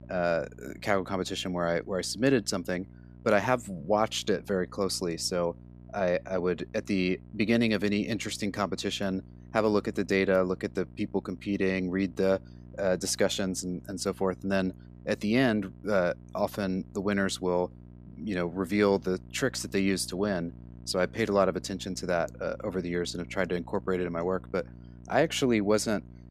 uh, Kaggle competition where I, where I submitted something, but I have watched it very closely. So I, I would at the beginning of any interesting competition have a look at the data look at the people competing read the uh, discussions and, and so forth and then at the end uh, often the winners will you know reveal the tricks that they use to win so i paid a lot of attention to that uh, over the years and have tried to incorporate it in my work but i actually wasn't